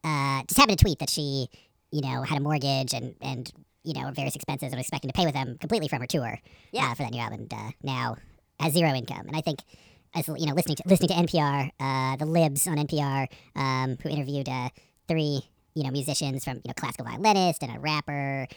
uh just happened to tweet that she you know had a mortgage and and you know various expenses and was expecting to pay with them completely from her tour yeah uh, for that new album and, uh now has zero income and I think as you know listening to listening to NPR uh the Libs on NPR um who interviewed uh three you know musicians from you know classical violinist and a rapper